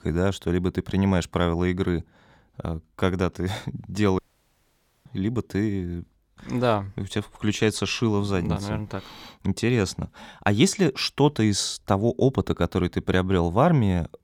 да? что либо ты принимаешь правила игры, когда ты делаешь либо ты. Да. у тебя включается шило в задницу. Да, наверное так. Интересно. А есть ли что-то из того опыта, который ты приобрел в армии,